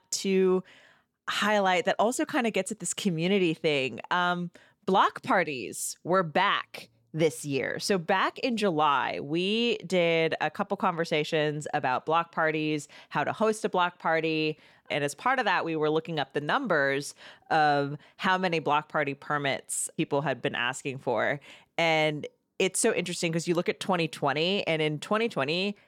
to Highlight that also kind of gets at this community thing. Um, block parties were back this year. So, back in July, we did a couple conversations about block parties, how to host a block party. And as part of that, we were looking up the numbers of how many block party permits people had been asking for. And it's so interesting because you look at 2020, and in 2020,